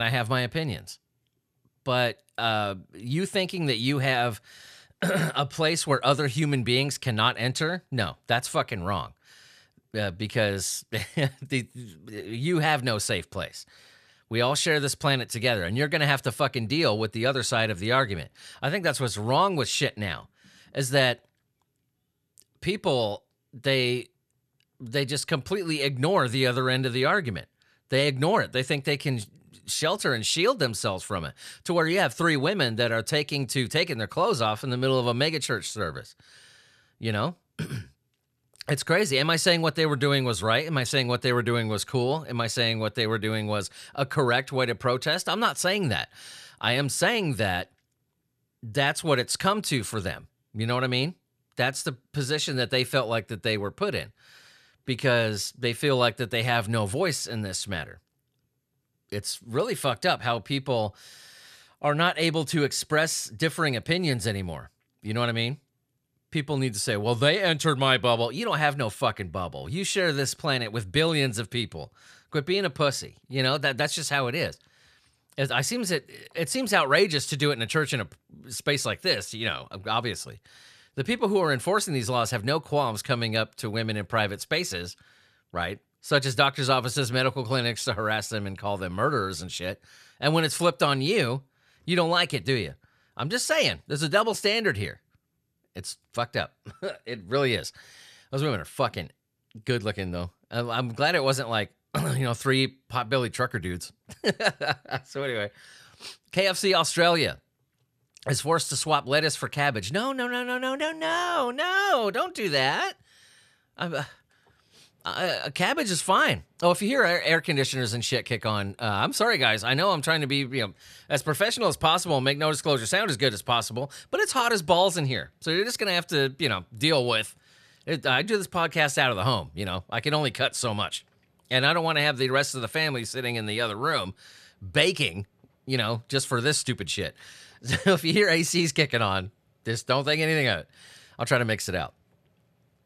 I have my opinions. But uh, you thinking that you have a place where other human beings cannot enter, no, that's fucking wrong. Uh, because the, you have no safe place. We all share this planet together and you're going to have to fucking deal with the other side of the argument. I think that's what's wrong with shit now is that people they they just completely ignore the other end of the argument. They ignore it. They think they can shelter and shield themselves from it. To where you have three women that are taking to taking their clothes off in the middle of a mega church service. You know? It's crazy. Am I saying what they were doing was right? Am I saying what they were doing was cool? Am I saying what they were doing was a correct way to protest? I'm not saying that. I am saying that that's what it's come to for them. You know what I mean? That's the position that they felt like that they were put in because they feel like that they have no voice in this matter. It's really fucked up how people are not able to express differing opinions anymore. You know what I mean? People need to say, well, they entered my bubble. You don't have no fucking bubble. You share this planet with billions of people. Quit being a pussy. You know, that, that's just how it is. I it, seems It seems outrageous to do it in a church in a space like this, you know, obviously. The people who are enforcing these laws have no qualms coming up to women in private spaces, right? Such as doctor's offices, medical clinics to harass them and call them murderers and shit. And when it's flipped on you, you don't like it, do you? I'm just saying, there's a double standard here it's fucked up it really is those women are fucking good looking though i'm glad it wasn't like you know three potbellied trucker dudes so anyway kfc australia is forced to swap lettuce for cabbage no no no no no no no no don't do that i'm uh, a cabbage is fine. Oh, if you hear air conditioners and shit kick on, uh, I'm sorry, guys. I know I'm trying to be you know as professional as possible. And make no disclosure. Sound as good as possible. But it's hot as balls in here, so you're just gonna have to you know deal with it. I do this podcast out of the home. You know, I can only cut so much, and I don't want to have the rest of the family sitting in the other room baking, you know, just for this stupid shit. So if you hear ACs kicking on, just don't think anything of it. I'll try to mix it out.